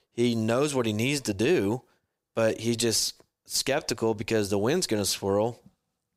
he knows what he needs to do, but he's just skeptical because the wind's going to swirl.